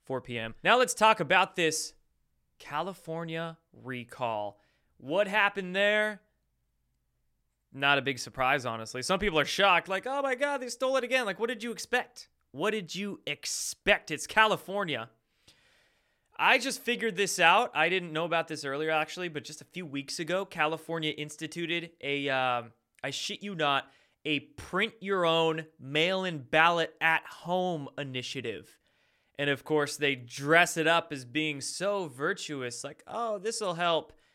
4 p.m now let's talk about this california recall what happened there not a big surprise, honestly. Some people are shocked, like, oh my God, they stole it again. Like, what did you expect? What did you expect? It's California. I just figured this out. I didn't know about this earlier, actually, but just a few weeks ago, California instituted a, um, I shit you not, a print your own mail in ballot at home initiative. And of course, they dress it up as being so virtuous, like, oh, this'll help